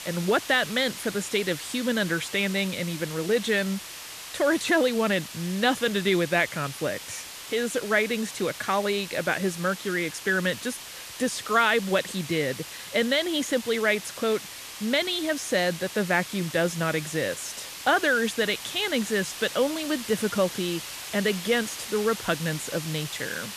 and what that meant for the state of human understanding and even religion, Torricelli wanted nothing to do with that conflict his writings to a colleague about his mercury experiment just describe what he did and then he simply writes quote many have said that the vacuum does not exist others that it can exist but only with difficulty and against the repugnance of nature